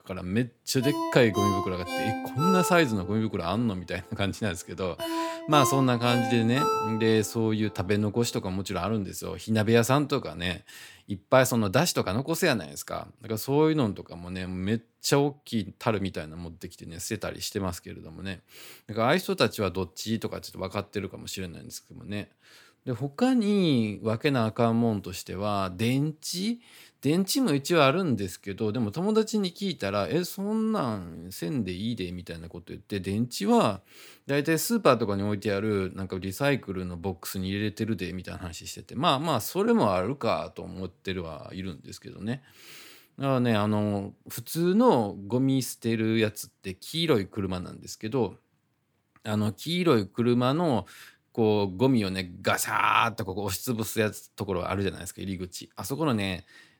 からめっちゃでっかいゴミ袋があってっこんなサイズのゴミ袋あんのみたいな感じなんですけどまあそんな感じでねでそういう食べ残しとかも,もちろんあるんですよ。火鍋屋さんとかねいいっぱいその出汁だからそういうのとかもねめっちゃ大きい樽みたいなの持ってきてね捨てたりしてますけれどもねだからああいう人たちはどっちとかちょっと分かってるかもしれないんですけどもね。で他に分けなあかんもんとしては電池電池も一応あるんですけどでも友達に聞いたらえそんなんせんでいいでみたいなこと言って電池は大体いいスーパーとかに置いてあるなんかリサイクルのボックスに入れ,れてるでみたいな話しててまあまあそれもあるかと思ってるはいるんですけどねだからねあの普通のゴミ捨てるやつって黄色い車なんですけどあの黄色い車のこうゴミをねガシャーっとここ押し潰すやつところあるじゃないですか入り口あそこのね